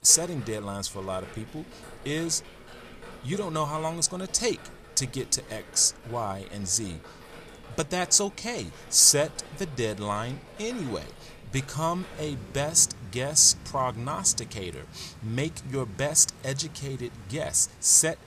setting deadlines for a lot of people is you don't know how long it's going to take to get to X, Y, and Z. But that's okay. Set the deadline anyway. Become a best guess prognosticator. Make your best educated guess. Set